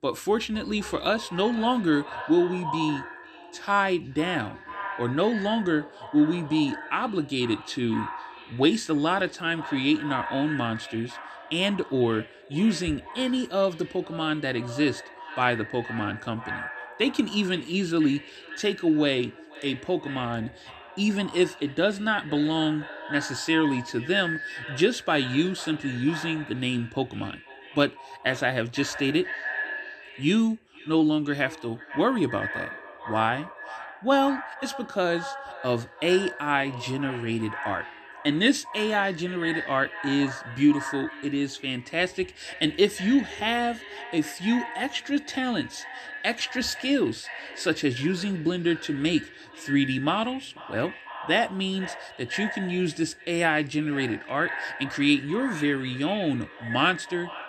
But fortunately for us, no longer will we be tied down or no longer will we be obligated to waste a lot of time creating our own monsters and or using any of the Pokémon that exist by the Pokémon company. They can even easily take away a Pokémon even if it does not belong Necessarily to them, just by you simply using the name Pokemon. But as I have just stated, you no longer have to worry about that. Why? Well, it's because of AI generated art. And this AI generated art is beautiful, it is fantastic. And if you have a few extra talents, extra skills, such as using Blender to make 3D models, well, that means that you can use this AI generated art and create your very own monster